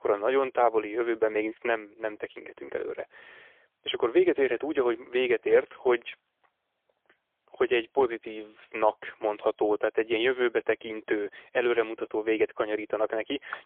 a nagyon távoli jövőben még nem, nem előre. És akkor véget érhet úgy, ahogy véget ért, hogy hogy egy pozitívnak mondható, tehát egy ilyen jövőbe tekintő, előremutató véget kanyarítanak neki,